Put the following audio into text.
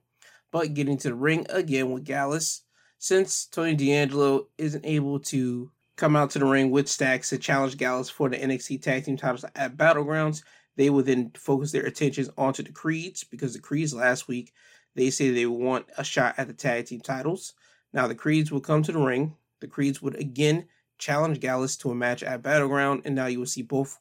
But getting to the ring again with Gallus. Since Tony D'Angelo isn't able to come out to the ring with stacks to challenge Gallus for the NXT tag team titles at Battlegrounds, they will then focus their attentions onto the Creeds because the Creeds last week they say they want a shot at the tag team titles. Now the Creeds will come to the ring. The Creeds would again challenge Gallus to a match at Battleground. And now you will see both